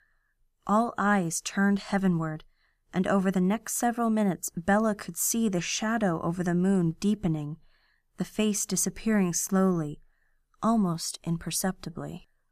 all eyes turned heavenward and over the next several minutes bella could see the shadow over the moon deepening the face disappearing slowly almost imperceptibly.